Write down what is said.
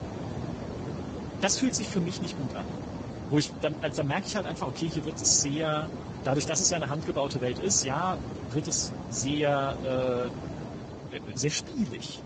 Das fühlt sich für mich nicht gut an. wo ich dann also da dann merke ich halt einfach okay hier wird es sehr dadurch dass es ja eine handgebaute Welt ist. Ja wird es sehr äh, sehr spielig